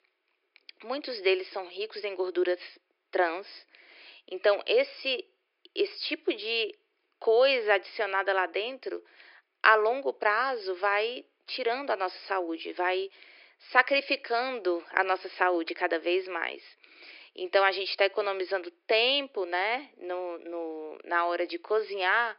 Muitos deles são ricos em gorduras trans. Então, esse esse tipo de coisa adicionada lá dentro, a longo prazo vai tirando a nossa saúde, vai sacrificando a nossa saúde cada vez mais. Então a gente está economizando tempo né, no, no, na hora de cozinhar,